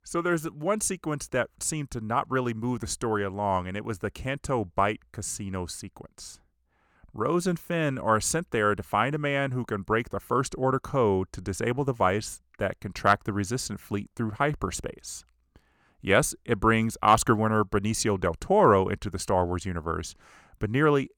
So there's one sequence that seemed to not really move the story along, and it was the Canto Byte Casino sequence. Rose and Finn are sent there to find a man who can break the First Order code to disable the device that can track the resistant fleet through hyperspace. Yes, it brings Oscar winner Benicio del Toro into the Star Wars universe, but nearly